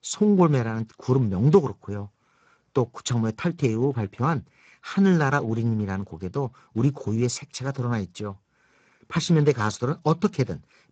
송골매라는 그룹 명도 그렇고요. 또 구창모의 탈퇴 이후 발표한 하늘나라 우리님이라는 곡에도 우리 고유의 색채가 드러나 있죠. 80년대 가수들은 어떻게든